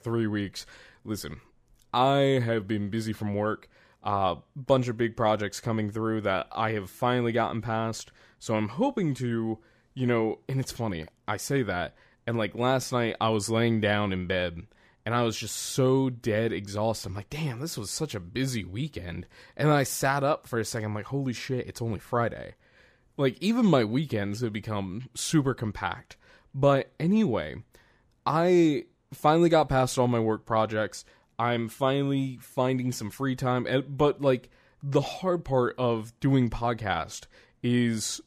three weeks. Listen, I have been busy from work, a uh, bunch of big projects coming through that I have finally gotten past, so I'm hoping to. You know, and it's funny. I say that, and like last night, I was laying down in bed, and I was just so dead exhausted. I'm like, damn, this was such a busy weekend. And then I sat up for a second, like, holy shit, it's only Friday. Like, even my weekends have become super compact. But anyway, I finally got past all my work projects. I'm finally finding some free time. But like, the hard part of doing podcast is.